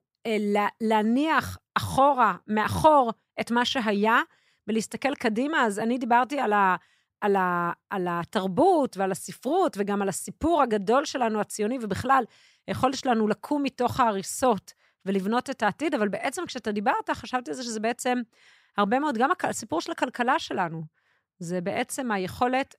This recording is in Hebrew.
uh, להניח אחורה, מאחור, את מה שהיה, ולהסתכל קדימה. אז אני דיברתי על, ה, על, ה, על, ה, על התרבות ועל הספרות, וגם על הסיפור הגדול שלנו, הציוני, ובכלל, היכולת שלנו לקום מתוך ההריסות. ולבנות את העתיד, אבל בעצם כשאתה דיברת, חשבתי על זה שזה בעצם הרבה מאוד, גם הסיפור של הכלכלה שלנו, זה בעצם היכולת